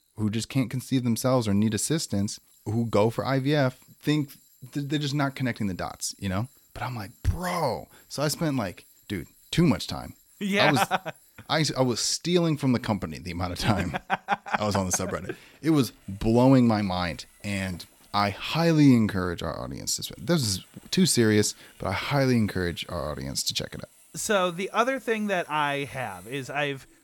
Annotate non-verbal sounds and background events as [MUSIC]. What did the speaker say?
who just can't conceive themselves or need assistance? Who go for IVF? Think th- they're just not connecting the dots, you know? But I'm like, bro. So I spent like, dude, too much time. Yeah, I was, I, I was stealing from the company the amount of time [LAUGHS] I was on the subreddit. It was blowing my mind, and I highly encourage our audience to. spend This is too serious, but I highly encourage our audience to check it out. So, the other thing that I have is I've.